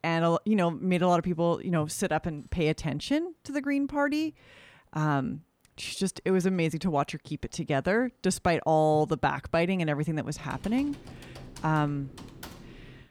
and you know, made a lot of people you know sit up and pay attention to the Green Party. Um, she's just it was amazing to watch her keep it together despite all the backbiting and everything that was happening. Um,